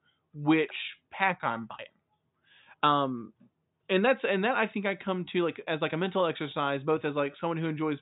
which pack i'm buying um and that's and that i think i come to like as like a mental exercise both as like someone who enjoys